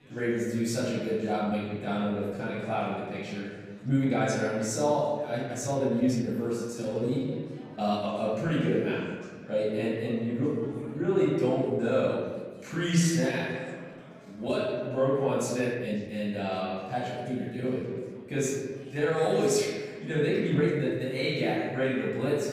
the Ravens do such a good job, and Mike McDonald of kind of clouding the picture, moving guys around. You saw, I, I saw them using their versatility uh, a, a pretty good amount, right? And and you you really don't know pre-snap what Roquan Smith and, and uh Patrick Queen are doing because they're always you know they could be right in the, the a gap ready to blitz